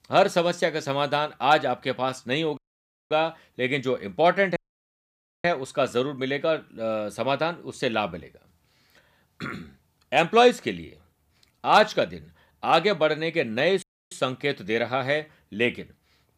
हर समस्या का समाधान आज आपके पास नहीं होगा लेकिन जो इंपॉर्टेंट है उसका जरूर मिलेगा समाधान उससे लाभ मिलेगा एम्प्लॉज के लिए आज का दिन आगे बढ़ने के नए संकेत दे रहा है लेकिन